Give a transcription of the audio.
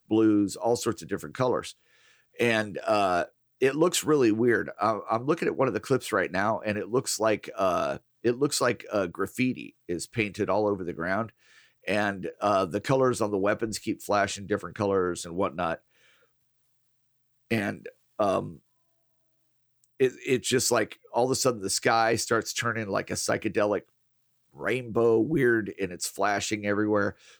blues all sorts of different colors and uh it looks really weird i'm looking at one of the clips right now and it looks like uh, it looks like uh, graffiti is painted all over the ground and uh, the colors on the weapons keep flashing different colors and whatnot and um, it's it just like all of a sudden the sky starts turning like a psychedelic rainbow weird and it's flashing everywhere